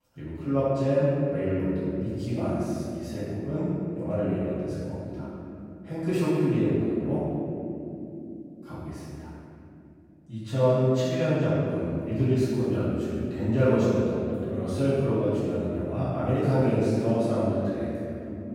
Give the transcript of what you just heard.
그리고 클럽 잼, 레일로드, 니키 반스. 이세 곡은 영화를 위해 만든 스코어입니다. 헨크 쇼클리의 음악으로 가보겠습니다. 2007년 작품, 리들리 스콘 연출, 댄젤 워싱턴, 그리고 러셀 크로가 주연한 영화, 아메리칸 갱스터 사운드 트랙.